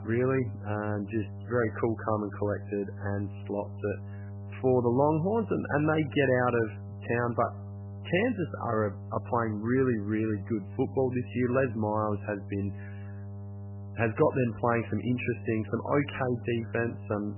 really. And just very cool, calm and collected and slots it for the Longhorns. And, and they get out of town. But Kansas are, are playing really, really good football this year. Les Miles has been. Has got them playing some interesting, some okay defense, some